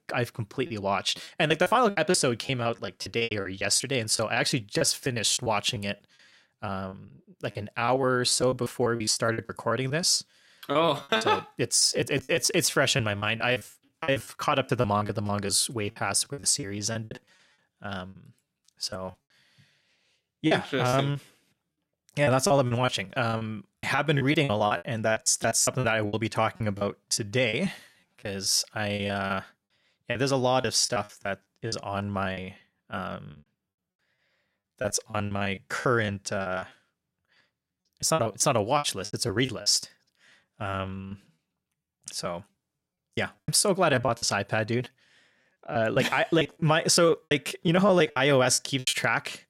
I've completely watched, and like the final episode came out like today or yesterday, and so I actually just finished watching it um, like an hour or so before we started recording this oh so it's it's it, it's it's fresh in my mind i've i've caught up to the manga the manga's way past where the series ended um so yeah um, yeah that's all i've been watching um i have been reading a lot and that's that's something that I will be talking about today because i uh yeah there's a lot of stuff that is on my um that's on my current uh it's not a it's not a watch list it's a read list um so yeah, I'm so glad I bought this iPad, dude. Uh like I like my so like, you know how like iOS keeps track